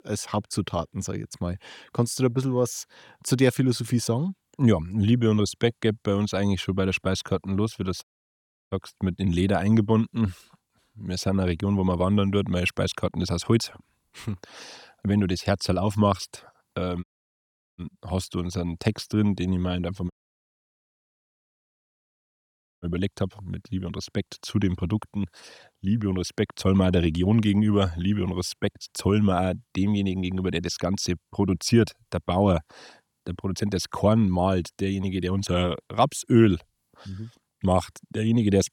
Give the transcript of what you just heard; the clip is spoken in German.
als Hauptzutaten, sage ich jetzt mal. Kannst du da ein bisschen was zu der Philosophie sagen? Ja, Liebe und Respekt geht bei uns eigentlich schon bei der Speiskarten los, wie du sagst, mit in Leder eingebunden. Wir sind eine Region, wo man wandern wird. meine Speiskarten ist aus Holz. Wenn du das Herz aufmachst, hast du unseren Text drin, den ich mir einfach mal überlegt habe, mit Liebe und Respekt zu den Produkten. Liebe und Respekt zollen wir auch der Region gegenüber. Liebe und Respekt zollen wir auch demjenigen gegenüber, der das Ganze produziert: der Bauer, der Produzent des Korn malt, derjenige, der unser Rapsöl. Mhm. Macht derjenige, der das